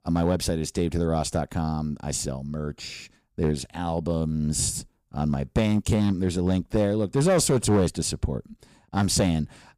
on my website is dave to the Ross.com. I sell merch. There's albums on my band camp, There's a link there. Look, there's all sorts of ways to support. I'm saying.